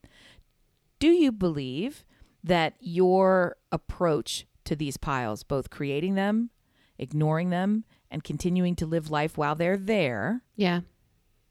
do you believe that your approach to these piles both creating them Ignoring them and continuing to live life while they're there, yeah,